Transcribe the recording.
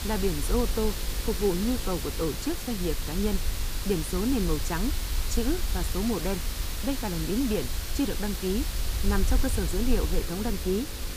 là biển số ô tô phục vụ nhu cầu của tổ chức doanh nghiệp cá nhân, biển số nền màu trắng, chữ và số màu đen. Đây phải là những biển chưa được đăng ký, nằm trong cơ sở dữ liệu hệ thống đăng ký,